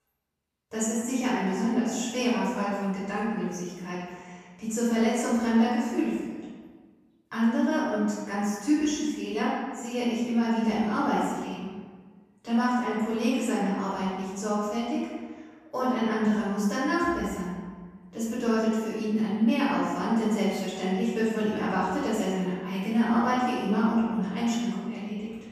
Das ist sicher ein besonders schwerer Fall von Gedankenlosigkeit, die zur Verletzung fremder Gefühle führt. Andere und ganz typische Fehler sehe ich immer wieder im Arbeitsleben. Da macht ein Kollege seine Arbeit nicht sorgfältig, und ein anderer muss dann nachbessern. Das bedeutet für ihn einen Mehraufwand, denn selbstverständlich wird von ihm erwartet, dass er seine eigene Arbeit wie immer und ohne Einschränkung erledigt.